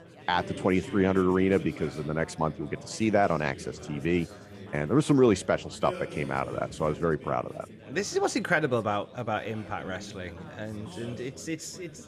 at the twenty three hundred arena because in the next month you'll get to see that on Access TV. And there was some really special stuff that came out of that, so I was very proud of that. This is what's incredible about, about Impact Wrestling, and and it's it's it's